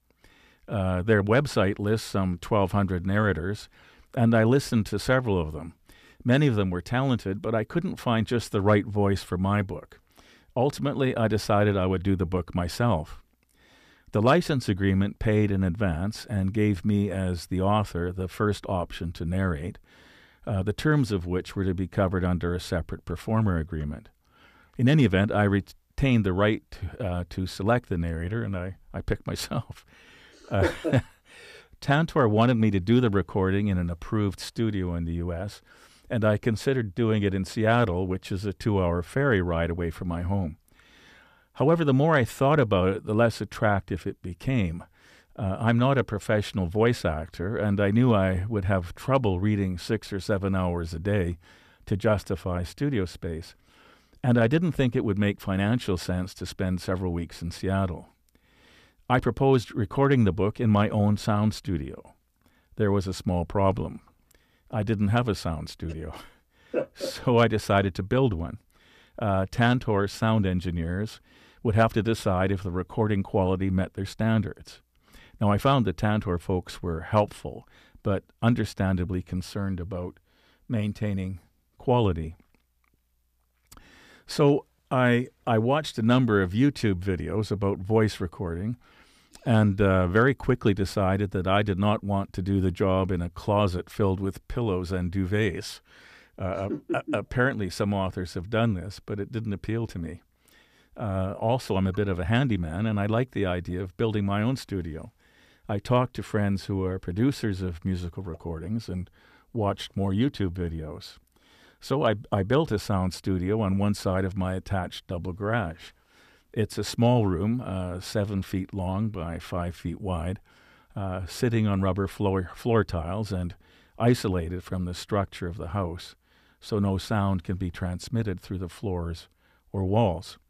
Uh, their website lists some 1,200 narrators, and I listened to several of them. Many of them were talented, but I couldn't find just the right voice for my book. Ultimately, I decided I would do the book myself. The license agreement paid in advance and gave me, as the author, the first option to narrate, uh, the terms of which were to be covered under a separate performer agreement. In any event, I retained the right to, uh, to select the narrator and I, I picked myself. Uh, Tantor wanted me to do the recording in an approved studio in the U.S., and I considered doing it in Seattle, which is a two hour ferry ride away from my home. However, the more I thought about it, the less attractive it became. Uh, I'm not a professional voice actor, and I knew I would have trouble reading six or seven hours a day to justify studio space, and I didn't think it would make financial sense to spend several weeks in Seattle. I proposed recording the book in my own sound studio. There was a small problem. I didn't have a sound studio, so I decided to build one. Uh, Tantor sound engineers would have to decide if the recording quality met their standards. Now, I found the Tantor folks were helpful, but understandably concerned about maintaining quality. So, I, I watched a number of YouTube videos about voice recording and uh, very quickly decided that I did not want to do the job in a closet filled with pillows and duvets. Uh, apparently, some authors have done this, but it didn't appeal to me. Uh, also, I'm a bit of a handyman, and I like the idea of building my own studio. I talked to friends who are producers of musical recordings and watched more YouTube videos. So, I, I built a sound studio on one side of my attached double garage. It's a small room, uh, seven feet long by five feet wide, uh, sitting on rubber floor, floor tiles and isolated from the structure of the house so no sound can be transmitted through the floors or walls